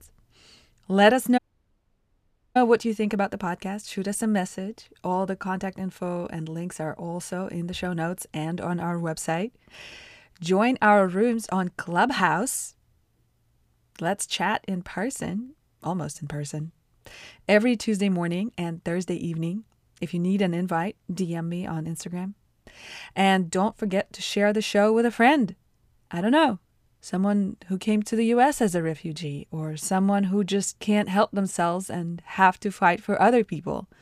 Let us know what you think about the podcast. Shoot us a message. All the contact info and links are also in the show notes and on our website. Join our rooms on Clubhouse. Let's chat in person, almost in person, every Tuesday morning and Thursday evening. If you need an invite, DM me on Instagram. And don't forget to share the show with a friend. I don't know, someone who came to the US as a refugee, or someone who just can't help themselves and have to fight for other people,